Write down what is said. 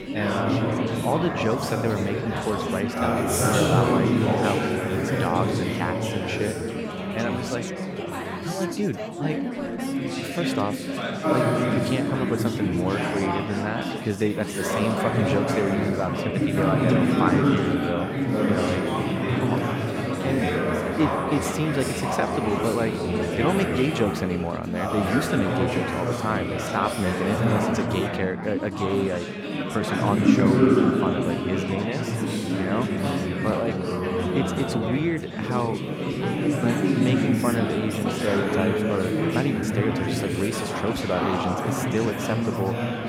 and um all the jokes that they were making towards Rice Gum were about like how he eats dogs and cats and shit. And Jesus I'm just like, Christ. I'm like, dude, like, first off, like, you can't come up with something more creative than that because they—that's the same fucking jokes they were using about Timothy de Delgado five years ago. You know, like, I'm like, come on. And it—it it seems like it's acceptable, but like. They don't make gay jokes anymore on there. They used to make gay jokes all the time. They stopped making it unless it's a gay character, a gay like person on the show making fun of like his gayness, you know. But mm-hmm. like, it's it's weird how like making fun of Asian stereotypes or not even stereotypes, just like racist tropes about Asians, is still acceptable